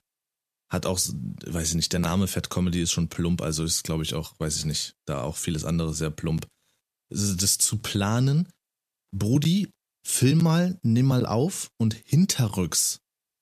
hat auch, weiß ich nicht, der Name Fat Comedy ist schon plump. Also ist, glaube ich, auch, weiß ich nicht, da auch vieles andere sehr plump. Das, das zu planen, Brody. Film mal, nimm mal auf und hinterrücks